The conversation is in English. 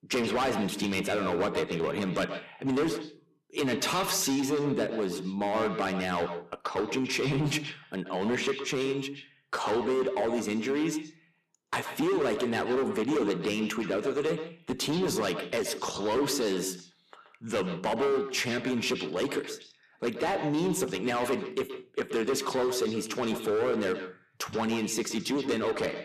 James Wiseman's teammates. I don't know what they think about him, but I mean, there's in a tough season that was marred by now a coaching change, an ownership change, COVID, all these injuries. I feel like in that little video that Dane tweeted out the other day, the team is like as close as the bubble championship Lakers. Like that means something. Now if it if, if they're this close and he's twenty four and they're twenty and sixty two, then okay,